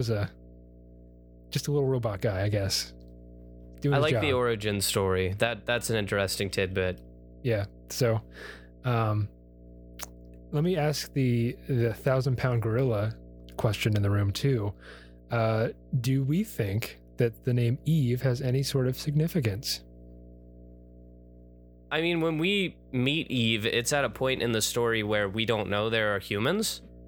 a just a little robot guy, I guess. Doing I his like job. the origin story. That that's an interesting tidbit. Yeah. So, um, let me ask the the thousand pound gorilla question in the room too. Uh, do we think that the name Eve has any sort of significance? I mean, when we meet Eve, it's at a point in the story where we don't know there are humans.